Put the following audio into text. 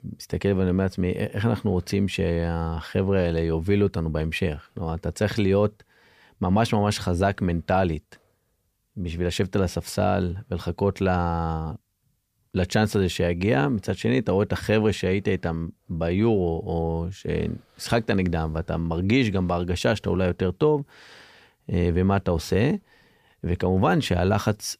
מסתכל ואני אומר לעצמי איך אנחנו רוצים שהחבר'ה האלה יובילו אותנו בהמשך. לא, אתה צריך להיות ממש ממש חזק מנטלית. בשביל לשבת על הספסל ולחכות ל, לצ'אנס הזה שיגיע מצד שני אתה רואה את החבר'ה שהיית איתם ביורו או ששחקת נגדם ואתה מרגיש גם בהרגשה שאתה אולי יותר טוב. ומה אתה עושה וכמובן שהלחץ